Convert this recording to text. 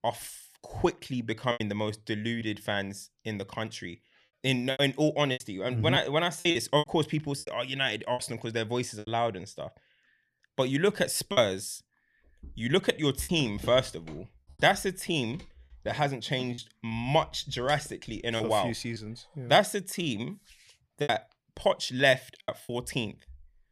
are f- quickly becoming the most deluded fans in the country, in in all honesty, and mm-hmm. when I when I say this, of course people say, "Oh, United, Arsenal, because their voices are loud and stuff." But you look at Spurs, you look at your team first of all. That's a team that hasn't changed much drastically in so a while. Few seasons. Yeah. That's a team that potch left at 14th.